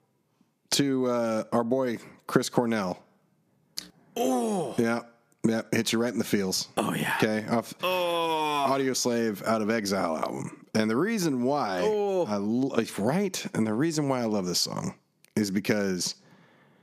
to uh our boy Chris Cornell. Oh yeah, yeah, hit you right in the feels. Oh yeah. Okay, off oh. Audio Slave Out of Exile album. And the reason why oh. I lo- right, and the reason why I love this song is because